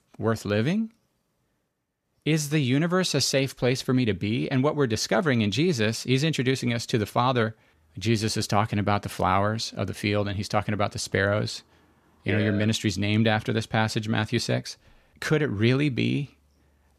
Worth living? Is the universe a safe place for me to be? And what we're discovering in Jesus, he's introducing us to the Father. Jesus is talking about the flowers of the field and he's talking about the sparrows. You yeah. know, your ministry's named after this passage, Matthew 6. Could it really be